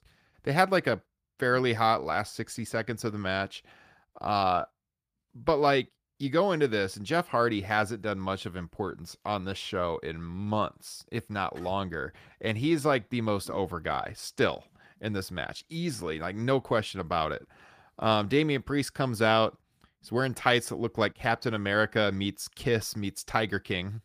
they had like a. Fairly hot last 60 seconds of the match. Uh, but, like, you go into this, and Jeff Hardy hasn't done much of importance on this show in months, if not longer. And he's like the most over guy still in this match, easily, like, no question about it. Um, Damian Priest comes out, he's wearing tights that look like Captain America meets Kiss meets Tiger King.